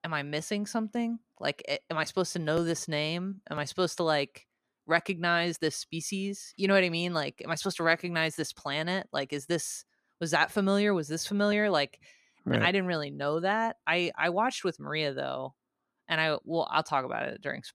am I missing something? Like it, am I supposed to know this name? Am I supposed to like recognize this species? You know what I mean? Like, am I supposed to recognize this planet? Like, is this was that familiar? Was this familiar? Like Right. I didn't really know that. I I watched with Maria though, and I well I'll talk about it during